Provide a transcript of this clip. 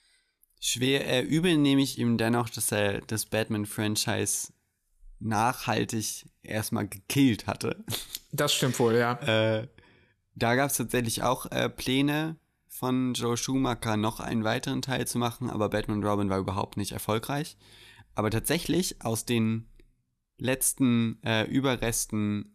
Schwer erübeln äh, nehme ich ihm dennoch, dass er das Batman-Franchise nachhaltig erstmal gekillt hatte. Das stimmt wohl, ja. Äh, da gab es tatsächlich auch äh, Pläne von Joe Schumacher, noch einen weiteren Teil zu machen, aber Batman Robin war überhaupt nicht erfolgreich. Aber tatsächlich aus den letzten äh, Überresten